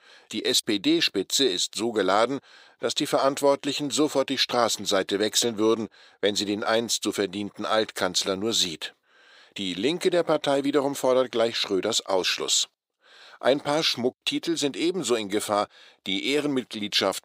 Die SPD-Spitze ist so geladen, dass die Verantwortlichen sofort die Straßenseite wechseln würden, wenn sie den einst zu so verdienten Altkanzler nur sieht. Die Linke der Partei wiederum fordert gleich Schröders Ausschluss. Ein paar Schmucktitel sind ebenso in Gefahr, die Ehrenmitgliedschaft